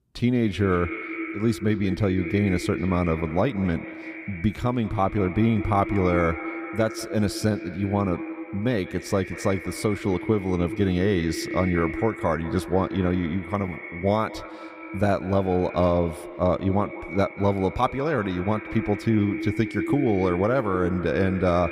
teenager at least maybe until you gain a certain amount of enlightenment becoming popular being popular that's an ascent that you want to make it's like it's like the social equivalent of getting a's on your report card you just want you know you, you kind of want that level of uh you want that level of popularity you want people to to think you're cool or whatever and and uh